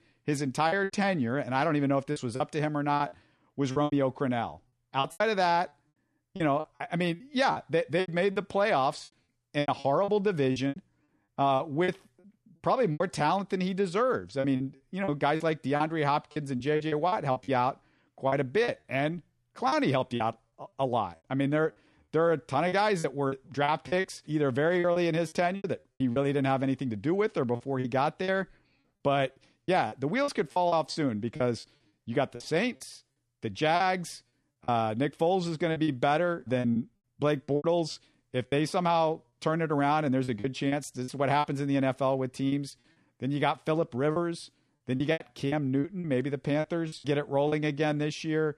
his entire tenure, and I don't even know if this was up to him or not, was Romeo Crennel. Outside of that, you know, I, I mean, yeah, they, they've made the playoffs in a horrible division uh, with probably more talent than he deserves. I mean, you know, guys like DeAndre Hopkins and J.J. Watt help you out quite a bit, and Clowney helped you out a, a lot. I mean, they're there are a ton of guys that were draft picks, either very early in his tenure that he really didn't have anything to do with, or before he got there. But yeah, the wheels could fall off soon because you got the Saints, the Jags. Uh, Nick Foles is going to be better than Blake Bortles if they somehow turn it around. And there's a good chance this is what happens in the NFL with teams. Then you got Philip Rivers. Then you got Cam Newton. Maybe the Panthers get it rolling again this year.